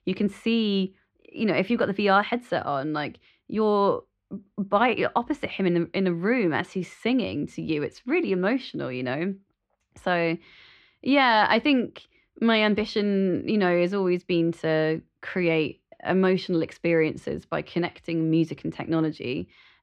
you can see, you know, if you've got the VR headset on, like you're. By opposite him in a, in a room as he's singing to you, it's really emotional, you know. So, yeah, I think my ambition, you know, has always been to create emotional experiences by connecting music and technology,